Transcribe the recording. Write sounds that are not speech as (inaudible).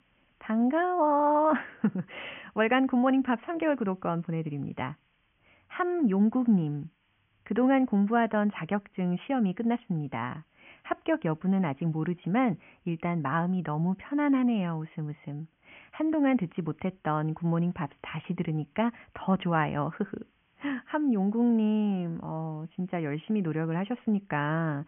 반가워. (laughs) 월간 굿모닝팝 3개월 구독권 보내드립니다. 함용국님, 그동안 공부하던 자격증 시험이 끝났습니다. 합격 여부는 아직 모르지만 일단 마음이 너무 편안하네요. 웃음 웃음 한동안 듣지 못했던 굿모닝팝 다시 들으니까 더 좋아요. 흐흐. (laughs) 함용국님, 어, 진짜 열심히 노력을 하셨으니까